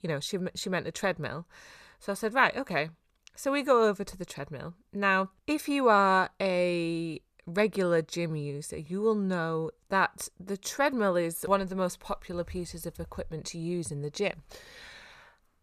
you know, she, she meant a treadmill. So I said, Right, okay. So we go over to the treadmill. Now, if you are a regular gym user, you will know that the treadmill is one of the most popular pieces of equipment to use in the gym.